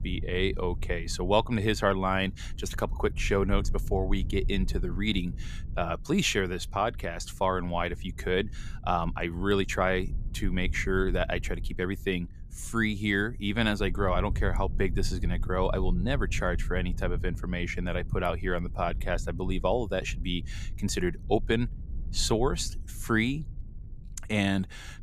be a okay. So, welcome to His Hard Line. Just a couple quick show notes before we get into the reading. Uh, please share this podcast far and wide if you could. Um, I really try to make sure that I try to keep everything free here. Even as I grow, I don't care how big this is going to grow. I will never charge for any type of information that I put out here on the podcast. I believe all of that should be considered open sourced, free. And